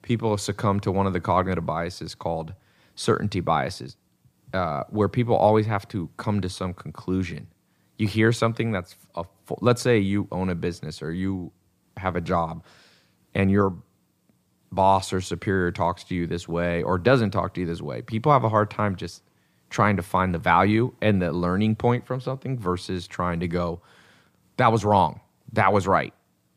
people succumb to one of the cognitive biases called certainty biases, uh, where people always have to come to some conclusion. You hear something that's, a, let's say you own a business or you have a job and your boss or superior talks to you this way or doesn't talk to you this way. People have a hard time just trying to find the value and the learning point from something versus trying to go that was wrong that was right